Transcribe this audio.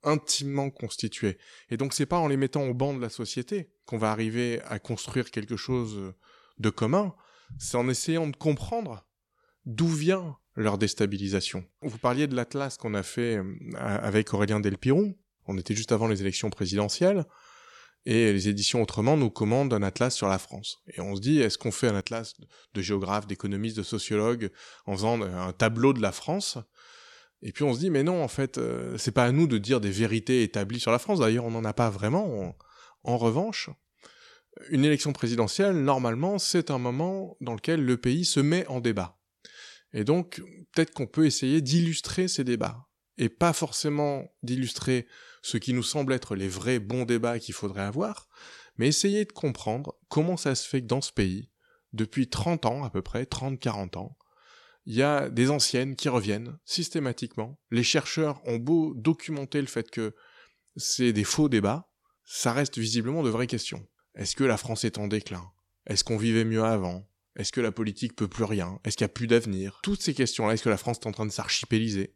intimement constitués. Et donc c'est pas en les mettant au banc de la société qu'on va arriver à construire quelque chose de commun. C'est en essayant de comprendre d'où vient leur déstabilisation. Vous parliez de l'Atlas qu'on a fait avec Aurélien Delpiron. On était juste avant les élections présidentielles. Et les éditions autrement nous commandent un atlas sur la France. Et on se dit, est-ce qu'on fait un atlas de géographes, d'économistes, de sociologues, en faisant un tableau de la France? Et puis on se dit, mais non, en fait, c'est pas à nous de dire des vérités établies sur la France. D'ailleurs, on n'en a pas vraiment. En revanche, une élection présidentielle, normalement, c'est un moment dans lequel le pays se met en débat. Et donc, peut-être qu'on peut essayer d'illustrer ces débats et pas forcément d'illustrer ce qui nous semble être les vrais bons débats qu'il faudrait avoir, mais essayer de comprendre comment ça se fait que dans ce pays, depuis 30 ans à peu près, 30-40 ans, il y a des anciennes qui reviennent systématiquement. Les chercheurs ont beau documenter le fait que c'est des faux débats, ça reste visiblement de vraies questions. Est-ce que la France est en déclin Est-ce qu'on vivait mieux avant Est-ce que la politique peut plus rien Est-ce qu'il n'y a plus d'avenir Toutes ces questions-là, est-ce que la France est en train de s'archipéliser